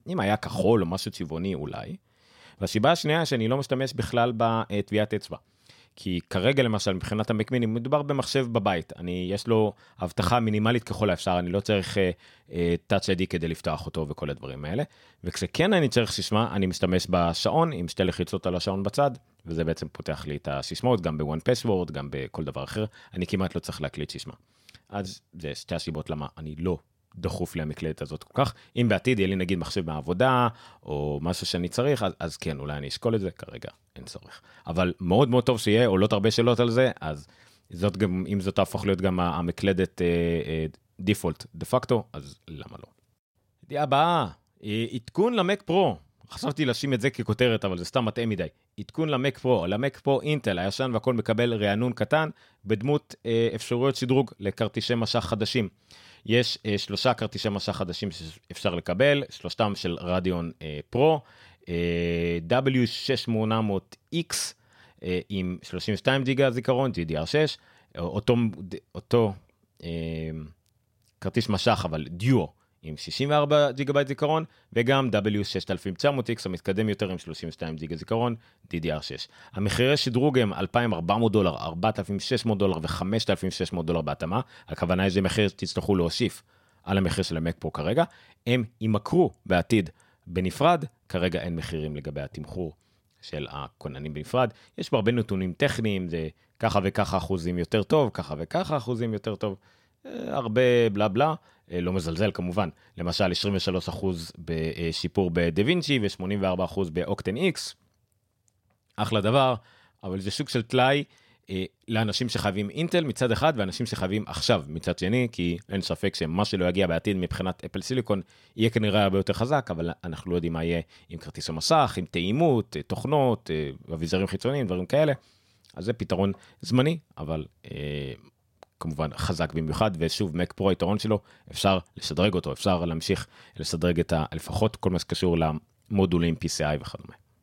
אם היה כחול או משהו צבעוני אולי. והסיבה השנייה היא שאני לא משתמש בכלל בתביעת אצבע. כי כרגע למשל מבחינת המקמינים מדובר במחשב בבית, אני יש לו הבטחה מינימלית ככל האפשר, אני לא צריך תת uh, צדיק uh, כדי לפתוח אותו וכל הדברים האלה. וכשכן אני צריך סיסמה, אני משתמש בשעון עם שתי לחיצות על השעון בצד, וזה בעצם פותח לי את הסיסמאות גם בוואן פסוורד, גם בכל דבר אחר, אני כמעט לא צריך להקליט סיסמה. אז זה שתי הסיבות למה אני לא... דחוף לי המקלדת הזאת כל כך אם בעתיד יהיה לי נגיד מחשב מהעבודה או משהו שאני צריך אז, אז כן אולי אני אשקול את זה כרגע אין צורך אבל מאוד מאוד טוב שיהיה עולות לא הרבה שאלות על זה אז זאת גם אם זאת תהפוך להיות גם המקלדת דיפולט דה פקטו אז למה לא. ידיעה הבאה עדכון למק פרו חשבתי להשאיר את זה ככותרת אבל זה סתם מטעה מדי עדכון למק פרו למק פרו אינטל הישן והכל מקבל רענון קטן בדמות אפשרויות שדרוג לכרטישי משך חדשים. יש uh, שלושה כרטיסי משך חדשים שאפשר לקבל שלושתם של רדיאן פרו uh, uh, w6800x uh, עם 32 גיגה זיכרון gdr6 אותו אותו uh, כרטיס משך אבל דיו. עם 64 ג'יגה בייט זיכרון וגם W6900X המתקדם יותר עם 32 גיגה זיכרון DDR6. המחירי שדרוג הם 2,400 דולר, 4,600 דולר ו-5,600 דולר בהתאמה, על כוונה איזה מחיר תצטרכו להושיף על המחיר של המקפו כרגע, הם ימכרו בעתיד בנפרד, כרגע אין מחירים לגבי התמחור של הכוננים בנפרד, יש פה הרבה נתונים טכניים, זה ככה וככה אחוזים יותר טוב, ככה וככה אחוזים יותר טוב. הרבה בלה בלה לא מזלזל כמובן למשל 23% בשיפור בדה וינצ'י ו-84% באוקטן איקס. אחלה דבר אבל זה שוק של טלאי לאנשים שחייבים אינטל מצד אחד ואנשים שחייבים עכשיו מצד שני כי אין ספק שמה שלא יגיע בעתיד מבחינת אפל סיליקון יהיה כנראה הרבה יותר חזק אבל אנחנו לא יודעים מה יהיה עם כרטיס המסך, עם תאימות תוכנות אביזרים חיצוניים ודברים כאלה. אז זה פתרון זמני אבל. כמובן חזק במיוחד ושוב מק פרו היתרון שלו אפשר לסדרג אותו אפשר להמשיך לסדרג את הלפחות כל מה שקשור למודולים pci וכדומה.